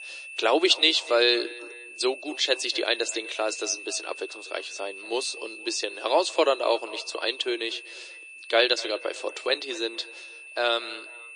glaube ich nicht, weil so gut schätze ich die ein, dass Ding klar ist, dass es ein bisschen abwechslungsreich sein muss und ein bisschen herausfordernd auch und nicht zu eintönig. Geil, dass wir gerade bei 420 sind. Ähm,